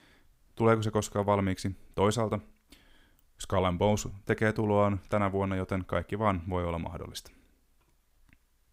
Tuleeko se koskaan valmiiksi? Toisaalta. Skull Bose tekee tuloaan tänä vuonna, joten kaikki vaan voi olla mahdollista.